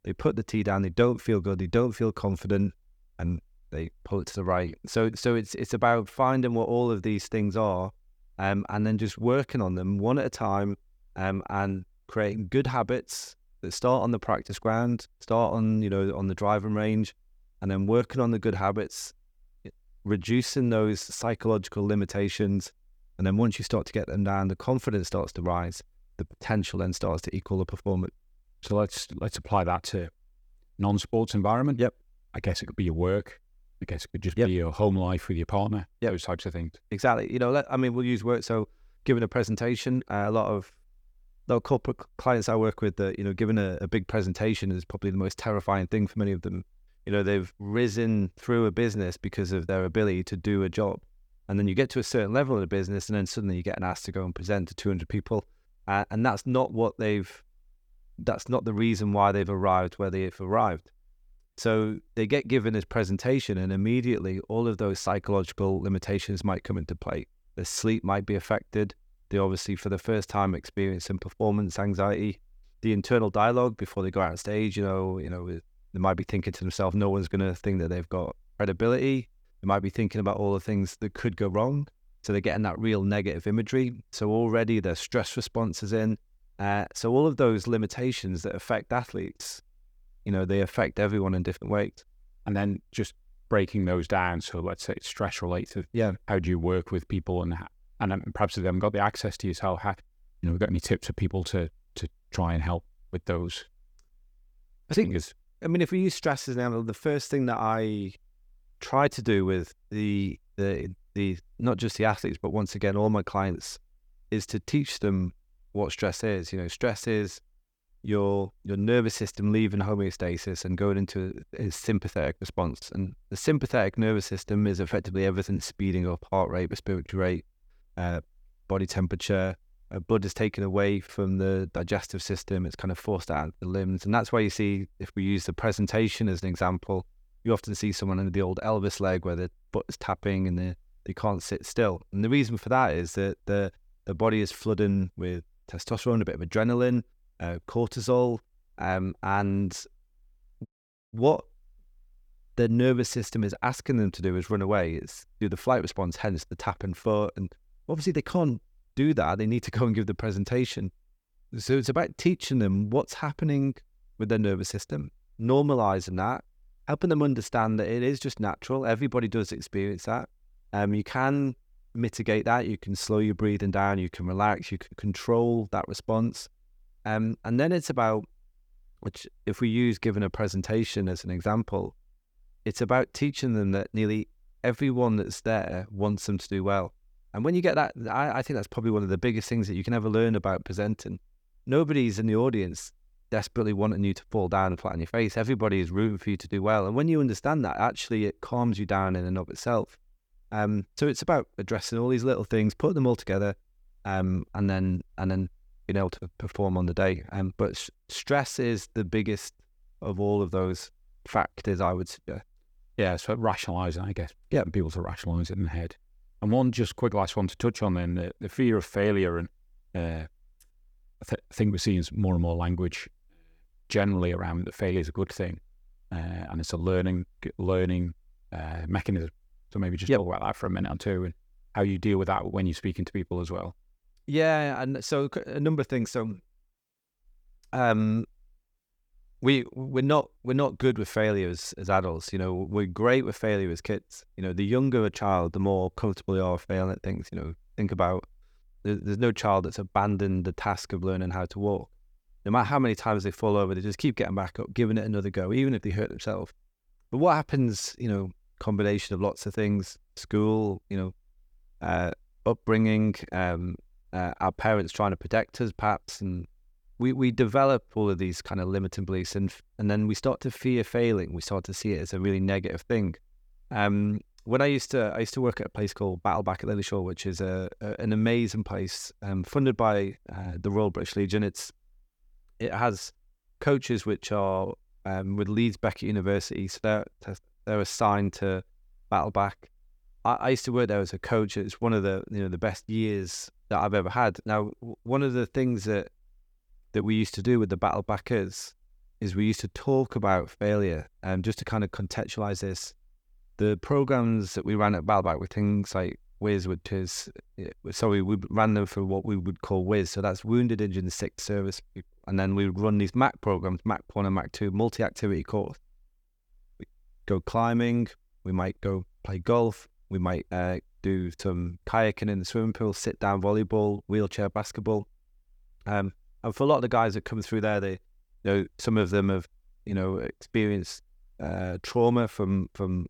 they put the t down they don't feel good they don't feel confident and they pull it to the right so so it's it's about finding what all of these things are um, and then just working on them one at a time um, and creating good habits that start on the practice ground start on you know on the driving range and then working on the good habits reducing those psychological limitations and then once you start to get them down, the confidence starts to rise. The potential then starts to equal the performance. So let's let's apply that to non-sports environment. Yep. I guess it could be your work. I guess it could just yep. be your home life with your partner. Yeah, those types of things. Exactly. You know, let, I mean, we'll use work. So, given a presentation, uh, a, lot of, a lot of corporate clients I work with, that, you know, given a, a big presentation is probably the most terrifying thing for many of them. You know, they've risen through a business because of their ability to do a job. And then you get to a certain level of the business, and then suddenly you get asked to go and present to 200 people, uh, and that's not what they've—that's not the reason why they've arrived where they've arrived. So they get given this presentation, and immediately all of those psychological limitations might come into play. The sleep might be affected. They obviously, for the first time, experience some performance anxiety. The internal dialogue before they go out on stage—you know, you know—they might be thinking to themselves, "No one's going to think that they've got credibility." They might be thinking about all the things that could go wrong. So they're getting that real negative imagery. So already their stress response is in. Uh, so all of those limitations that affect athletes, you know, they affect everyone in different ways. And then just breaking those down. So let's say it's stress related. Yeah. How do you work with people and and perhaps if they haven't got the access to you, so how you know we got any tips for people to to try and help with those I think is I mean if we use stress as now an the first thing that I Try to do with the the the not just the athletes, but once again all my clients is to teach them what stress is. You know, stress is your your nervous system leaving homeostasis and going into a, a sympathetic response. And the sympathetic nervous system is effectively everything speeding up heart rate, respiratory rate, uh, body temperature. Our blood is taken away from the digestive system. It's kind of forced out of the limbs, and that's why you see if we use the presentation as an example. You often see someone under the old Elvis leg, where their butt is tapping and they, they can't sit still. And the reason for that is that the the body is flooding with testosterone, a bit of adrenaline, uh, cortisol, um, and what the nervous system is asking them to do is run away. It's do the flight response. Hence the tapping and foot. And obviously they can't do that. They need to go and give the presentation. So it's about teaching them what's happening with their nervous system, normalizing that. Helping them understand that it is just natural. Everybody does experience that. Um, you can mitigate that. You can slow your breathing down. You can relax. You can control that response. Um, and then it's about, which, if we use giving a presentation as an example, it's about teaching them that nearly everyone that's there wants them to do well. And when you get that, I, I think that's probably one of the biggest things that you can ever learn about presenting. Nobody's in the audience. Desperately wanting you to fall down and flatten your face. Everybody is rooting for you to do well, and when you understand that, actually, it calms you down in and of itself. Um, so it's about addressing all these little things, put them all together, um, and then and then being able to perform on the day. Um, but stress is the biggest of all of those factors. I would, say. yeah. So rationalising, I guess, getting people to rationalise it in the head. And one just quick last one to touch on then: the, the fear of failure, and I uh, th- think we're seeing is more and more language generally around that failure is a good thing uh, and it's a learning learning uh, mechanism so maybe just yep. talk about that for a minute or two and how you deal with that when you're speaking to people as well yeah and so a number of things so um we we're not we're not good with failures as adults you know we're great with failure as kids you know the younger a child the more comfortable you are failing at things you know think about there's no child that's abandoned the task of learning how to walk no matter how many times they fall over, they just keep getting back up, giving it another go, even if they hurt themselves. But what happens, you know, combination of lots of things, school, you know, uh, upbringing, um, uh, our parents trying to protect us, perhaps, and we we develop all of these kind of limiting beliefs, and, f- and then we start to fear failing. We start to see it as a really negative thing. Um, when I used to, I used to work at a place called Battle Back at Lily which is a, a, an amazing place, um, funded by uh, the Royal British Legion. It's... It has coaches which are um, with Leeds Beckett University, so they're they assigned to Battleback. I, I used to work there as a coach. It's one of the you know the best years that I've ever had. Now, one of the things that that we used to do with the Battlebackers is we used to talk about failure, and um, just to kind of contextualize this, the programs that we ran at Battleback were things like. Wiz which is sorry, we ran them for what we would call Wiz. So that's wounded engine Six service and then we would run these Mac programs, Mac one and Mac two, multi activity course. We go climbing, we might go play golf, we might uh, do some kayaking in the swimming pool, sit down, volleyball, wheelchair, basketball. Um and for a lot of the guys that come through there they you know, some of them have, you know, experienced uh, trauma from from